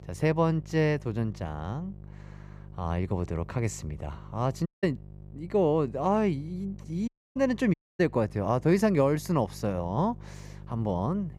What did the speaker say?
자, 세 번째 도전장. 아, 읽어보도록 하겠습니다. 아, 진짜, 이거, 아, 이, 이번에는 좀 될것 같아요. 아, 더 이상 열 수는 없어요. 한번,